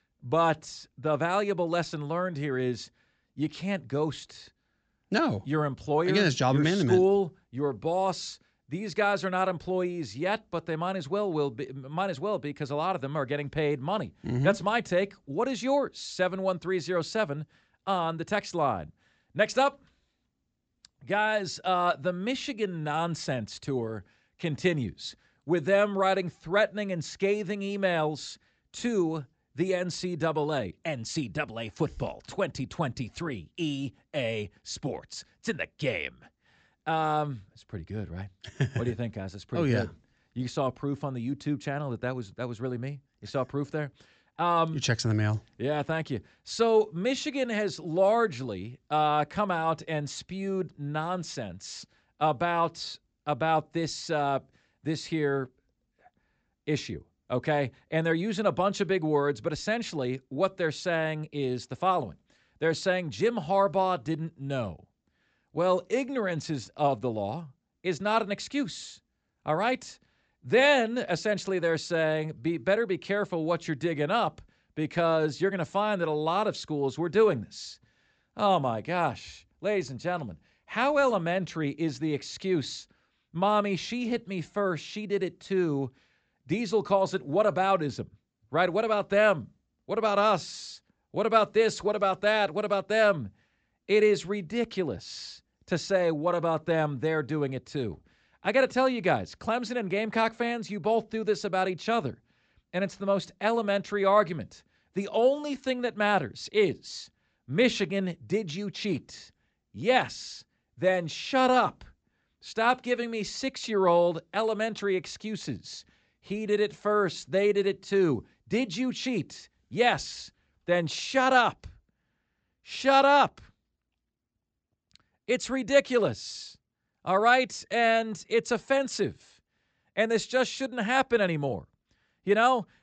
but the valuable lesson learned here is you can't ghost. No, your employer, job your management. school, your boss. These guys are not employees yet, but they might as well. Will be might as well because a lot of them are getting paid money. Mm-hmm. That's my take. What is your seven one three zero seven on the text line? Next up, guys, uh, the Michigan nonsense tour continues. With them writing threatening and scathing emails to the NCAA, NCAA Football 2023 EA Sports, it's in the game. Um, it's pretty good, right? What do you think, guys? It's pretty oh, good. yeah, you saw proof on the YouTube channel that that was that was really me. You saw proof there. Um, Your checks in the mail. Yeah, thank you. So Michigan has largely uh, come out and spewed nonsense about about this. Uh, this here issue, okay? And they're using a bunch of big words, but essentially what they're saying is the following: They're saying Jim Harbaugh didn't know. Well, ignorance is of the law is not an excuse. All right? Then essentially they're saying, be better be careful what you're digging up, because you're gonna find that a lot of schools were doing this. Oh my gosh. Ladies and gentlemen, how elementary is the excuse? Mommy, she hit me first, she did it too. Diesel calls it "What whataboutism, right? What about them? What about us? What about this? What about that? What about them? It is ridiculous to say what about them, they're doing it too. I gotta tell you guys, Clemson and Gamecock fans, you both do this about each other. And it's the most elementary argument. The only thing that matters is Michigan, did you cheat? Yes, then shut up. Stop giving me six year old elementary excuses. He did it first. They did it too. Did you cheat? Yes. Then shut up. Shut up. It's ridiculous. All right. And it's offensive. And this just shouldn't happen anymore. You know?